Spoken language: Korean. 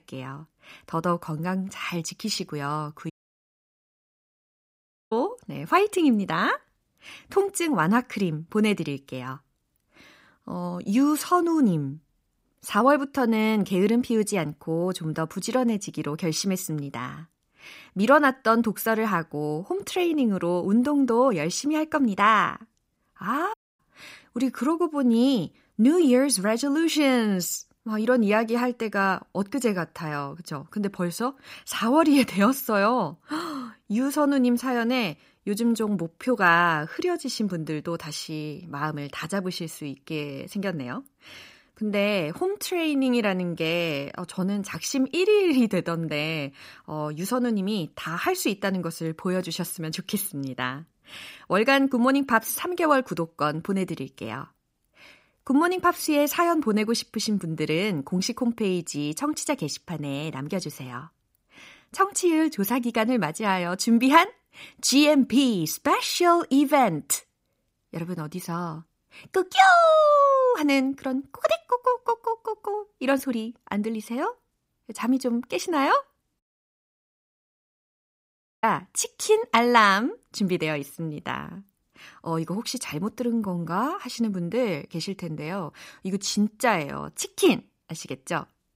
더더욱 건강 잘 지키시고요. 히어로, 네, 화이팅입니다. 통증 완화크림 보내드릴게요. 어, 유선우님. 4월부터는 게으름 피우지 않고 좀더 부지런해지기로 결심했습니다. 밀어놨던 독서를 하고 홈트레이닝으로 운동도 열심히 할 겁니다. 아, 우리 그러고 보니 New Year's Resolutions. 막 이런 이야기 할 때가 엊그제 같아요. 그죠? 근데 벌써 4월이에 되었어요. 유선우님 사연에 요즘 좀 목표가 흐려지신 분들도 다시 마음을 다잡으실 수 있게 생겼네요. 근데 홈 트레이닝이라는 게 저는 작심 1일이 되던데, 어, 유선우님이 다할수 있다는 것을 보여주셨으면 좋겠습니다. 월간 굿모닝 팝스 3개월 구독권 보내드릴게요. 굿모닝 팝스의 사연 보내고 싶으신 분들은 공식 홈페이지 청취자 게시판에 남겨주세요. 청취율 조사 기간을 맞이하여 준비한 GMP 스페셜 이벤트! 여러분 어디서 꾸꾸! 하는 그런 꾸꾸꾸꾸꾸꾸꾸꾸 이런 소리 안 들리세요? 잠이 좀 깨시나요? 아니라 치킨 알람 준비되어 있습니다. 어, 이거 혹시 잘못 들은 건가? 하시는 분들 계실 텐데요. 이거 진짜예요. 치킨! 아시겠죠?